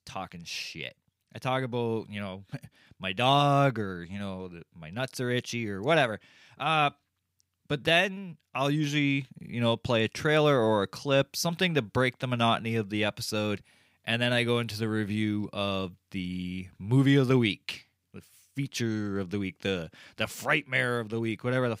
talking shit. I talk about, you know, my dog or, you know, my nuts are itchy or whatever. Uh, but then I'll usually, you know, play a trailer or a clip, something to break the monotony of the episode. And then I go into the review of the movie of the week. Feature of the week, the the frightmare of the week, whatever the